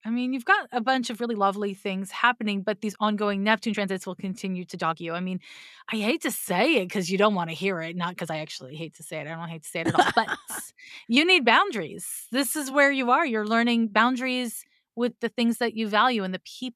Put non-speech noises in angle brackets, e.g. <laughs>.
I mean, you've got a bunch of really lovely things happening, but these ongoing Neptune transits will continue to dog you. I mean, I hate to say it because you don't want to hear it, not because I actually hate to say it. I don't hate to say it at all, but <laughs> you need boundaries. This is where you are. You're learning boundaries with the things that you value and the